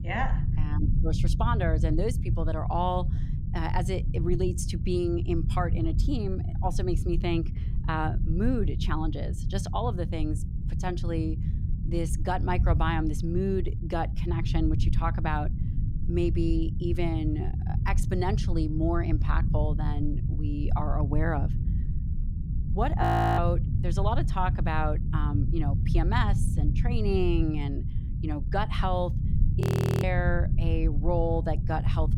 Yeah. And first responders and those people that are all, uh, as it, it relates to being in part in a team, also makes me think uh, mood challenges, just all of the things, potentially this gut microbiome, this mood gut connection, which you talk about. Maybe even exponentially more impactful than we are aware of. What about there's a lot of talk about, um, you know, PMS and training and, you know, gut health. there a role that gut health